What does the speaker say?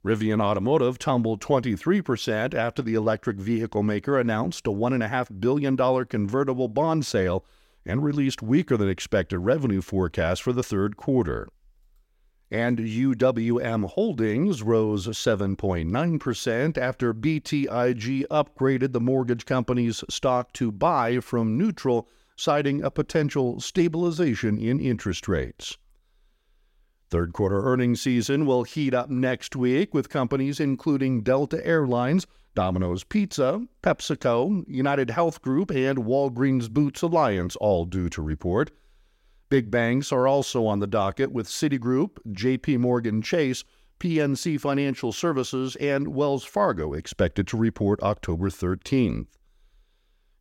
Rivian Automotive tumbled 23% after the electric vehicle maker announced a $1.5 billion convertible bond sale and released weaker than expected revenue forecasts for the third quarter. And UWM Holdings rose 7.9% after BTIG upgraded the mortgage company's stock to buy from Neutral, citing a potential stabilization in interest rates third quarter earnings season will heat up next week with companies including delta airlines domino's pizza pepsico united health group and walgreens boots alliance all due to report big banks are also on the docket with citigroup jp morgan chase pnc financial services and wells fargo expected to report october 13th